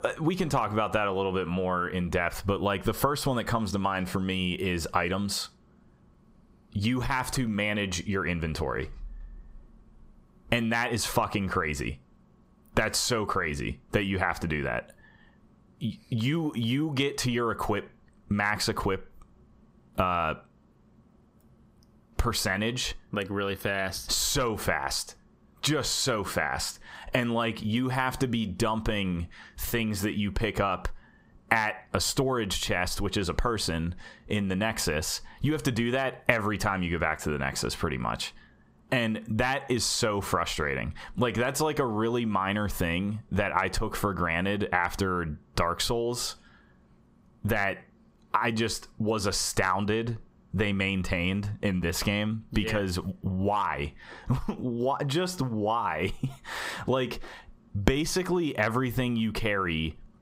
we can talk about that a little bit more in depth but like the first one that comes to mind for me is items you have to manage your inventory and that is fucking crazy that's so crazy that you have to do that you you get to your equip max equip uh percentage like really fast so fast just so fast. And like you have to be dumping things that you pick up at a storage chest, which is a person in the nexus. You have to do that every time you go back to the nexus pretty much. And that is so frustrating. Like that's like a really minor thing that I took for granted after Dark Souls that I just was astounded they maintained in this game because yeah. why? what just why like basically everything you carry